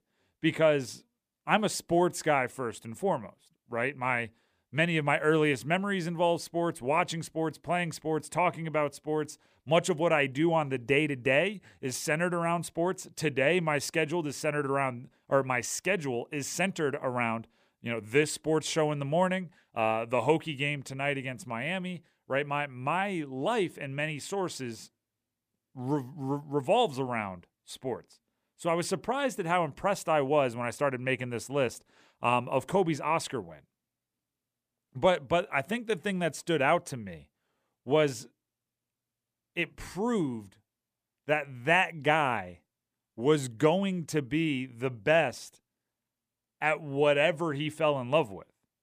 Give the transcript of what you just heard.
because I'm a sports guy first and foremost, right? My, many of my earliest memories involve sports, watching sports, playing sports, talking about sports. Much of what I do on the day to day is centered around sports. Today, my schedule is centered around or my schedule is centered around, you know this sports show in the morning, uh, the Hokie game tonight against Miami. Right, my my life and many sources re- re- revolves around sports. So I was surprised at how impressed I was when I started making this list um, of Kobe's Oscar win. But but I think the thing that stood out to me was it proved that that guy was going to be the best at whatever he fell in love with,